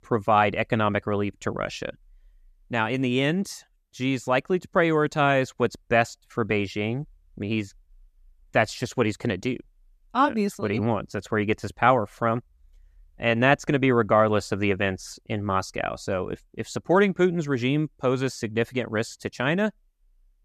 provide economic relief to Russia. Now, in the end, Xi is likely to prioritize what's best for Beijing. I mean, He's—that's just what he's going to do. Obviously, that's what he wants. That's where he gets his power from. And that's going to be regardless of the events in Moscow. So, if, if supporting Putin's regime poses significant risks to China,